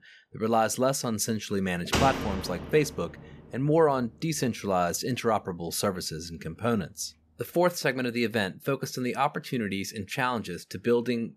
that relies less on centrally managed platforms like Facebook and more on decentralized interoperable services and components. The fourth segment of the event focused on the opportunities and challenges to building